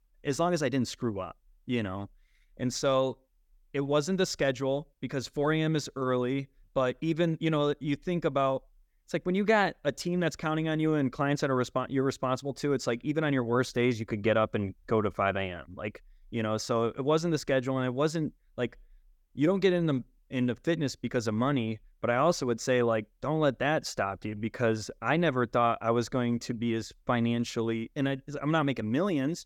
as long as I didn't screw up, you know? And so it wasn't the schedule because 4am is early, but even, you know, you think about it's like when you got a team that's counting on you and clients that are resp- you're responsible to it's like even on your worst days you could get up and go to 5 a.m like you know so it wasn't the schedule and it wasn't like you don't get in the fitness because of money but i also would say like don't let that stop you because i never thought i was going to be as financially and I, i'm not making millions